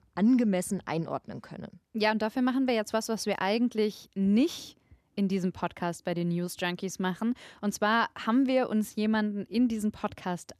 angemessen einordnen können. ja und dafür machen wir jetzt was was wir eigentlich nicht in diesem Podcast bei den News Junkies machen. Und zwar haben wir uns jemanden in diesen Podcast